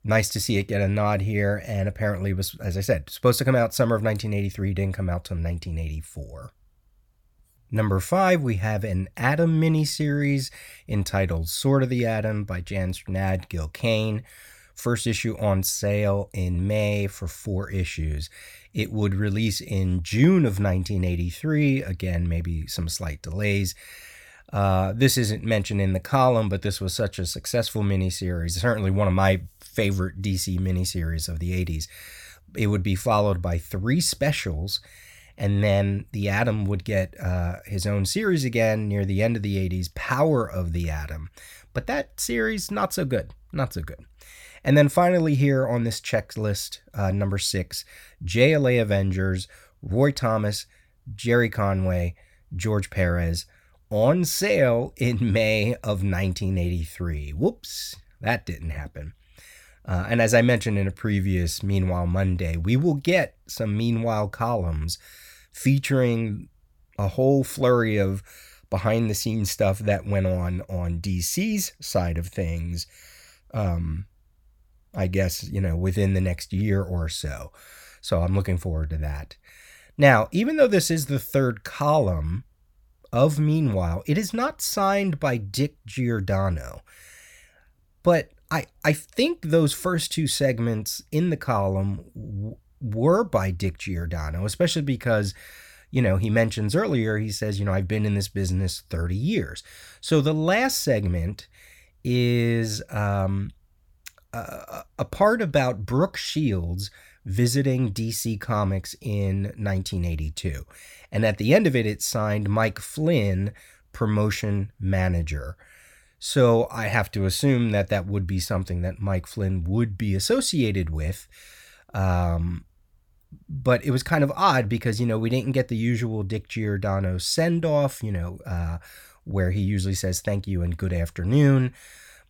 Nice to see it get a nod here, and apparently was as I said supposed to come out summer of 1983. Didn't come out till 1984. Number five, we have an Adam miniseries entitled "Sword of the Atom" by Jan Gil Kane. First issue on sale in May for four issues. It would release in June of 1983. Again, maybe some slight delays. Uh, this isn't mentioned in the column, but this was such a successful miniseries. Certainly one of my favorite DC miniseries of the '80s. It would be followed by three specials, and then the Adam would get uh, his own series again near the end of the '80s. Power of the Atom, but that series not so good, not so good. And then finally here on this checklist, uh, number six: JLA Avengers, Roy Thomas, Jerry Conway, George Perez. On sale in May of 1983. Whoops, that didn't happen. Uh, and as I mentioned in a previous Meanwhile Monday, we will get some Meanwhile columns featuring a whole flurry of behind the scenes stuff that went on on DC's side of things, um, I guess, you know, within the next year or so. So I'm looking forward to that. Now, even though this is the third column, of meanwhile, it is not signed by Dick Giordano, but I I think those first two segments in the column w- were by Dick Giordano, especially because, you know, he mentions earlier he says you know I've been in this business thirty years, so the last segment is um a, a part about Brooke Shields visiting dc comics in 1982 and at the end of it it signed mike flynn promotion manager so i have to assume that that would be something that mike flynn would be associated with um, but it was kind of odd because you know we didn't get the usual dick giordano send off you know uh, where he usually says thank you and good afternoon